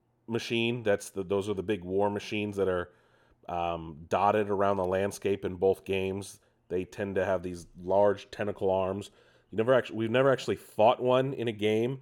machine. That's the those are the big war machines that are um, dotted around the landscape in both games. They tend to have these large tentacle arms. You never actually we've never actually fought one in a game.